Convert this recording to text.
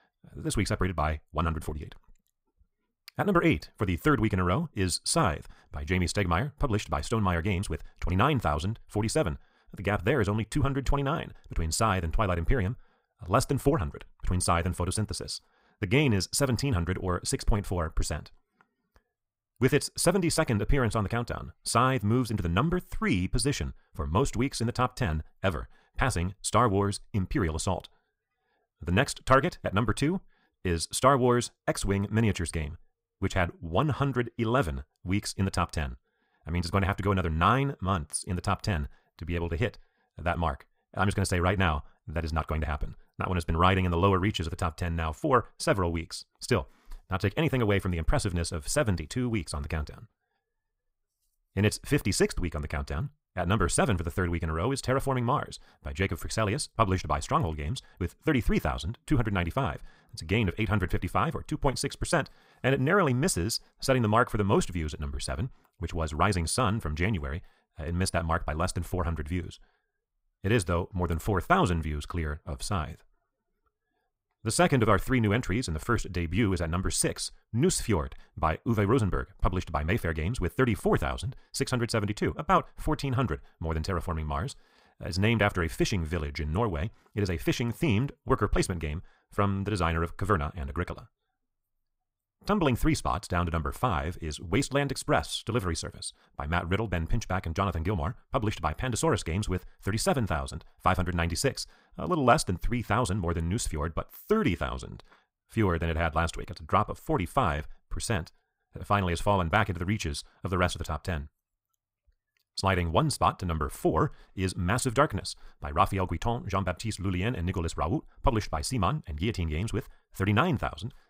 this week separated by 148. At number 8 for the third week in a row is Scythe by Jamie Stegmeier, published by Stonemeyer Games with 29,047. The gap there is only 229 between Scythe and Twilight Imperium, less than 400 between Scythe and Photosynthesis. The gain is 1700 or 6.4%. With its 72nd appearance on the countdown, Scythe moves into the number three position for most weeks in the top ten ever, passing Star Wars Imperial Assault. The next target at number two is Star Wars X Wing Miniatures game, which had 111 weeks in the top ten. That means it's going to have to go another nine months in the top ten to be able to hit that mark. I'm just going to say right now, that is not going to happen. Not when it's been riding in the lower reaches of the top 10 now for several weeks. Still, not take anything away from the impressiveness of 72 weeks on the countdown. In its 56th week on the countdown, at number 7 for the third week in a row is Terraforming Mars by Jacob Frixelius, published by Stronghold Games, with 33,295. It's a gain of 855, or 2.6%, and it narrowly misses, setting the mark for the most views at number 7, which was Rising Sun from January. It missed that mark by less than 400 views. It is, though, more than 4,000 views clear of Scythe. The second of our three new entries in the first debut is at number 6. Nusfjord by Uwe Rosenberg, published by Mayfair Games with 34672, about 1400 more than Terraforming Mars, is named after a fishing village in Norway. It is a fishing themed worker placement game from the designer of Caverna and Agricola. Tumbling 3 spots down to number 5 is Wasteland Express Delivery Service. By Matt Riddle, Ben Pinchback, and Jonathan Gilmore, published by Pandasaurus Games with 37,596, a little less than 3,000 more than Noosefjord, but 30,000 fewer than it had last week. It's a drop of 45 percent. Finally, has fallen back into the reaches of the rest of the top 10, sliding one spot to number four is Massive Darkness. By Raphael Guiton, Jean-Baptiste Lullien, and Nicolas Raoult, published by Simon and Guillotine Games with